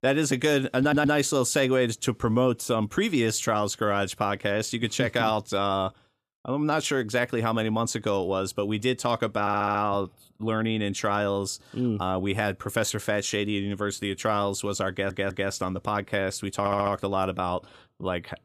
That is a good, a nice little segue to promote some previous Trials Garage podcast. You could check out. uh, I'm not sure exactly how many months ago it was, but we did talk about learning and trials. Mm. Uh, We had Professor Fat Shady at University of Trials was our guest on the podcast. We talked a lot about like